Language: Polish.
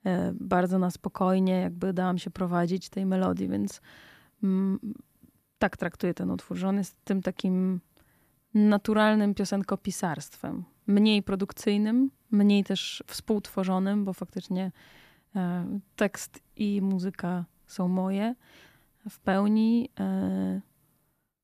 e, bardzo na spokojnie, jakby dałam się prowadzić tej melodii, więc m, tak traktuję ten utwór. Że on jest tym takim. Naturalnym piosenkopisarstwem. Mniej produkcyjnym, mniej też współtworzonym, bo faktycznie e, tekst i muzyka są moje w pełni. E,